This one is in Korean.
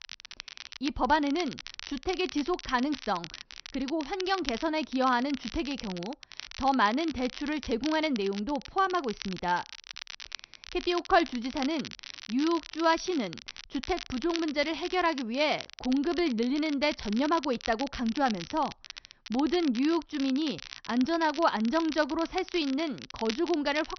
이 법안에는 주택의 지속 가능성 그리고 환경 개선에 기여하는 주택의 경우 더 많은 대출을 제공하는 내용도 포함하고 있습니다. 캐티오컬 주지사는 뉴욕주와 시는 주택 부족 문제를 해결하기 위해 공급을 늘리는데 전념하고 있다고 강조하면서 모든 뉴욕 주민이 안전하고 안정적으로 살수 있는 거주 공간을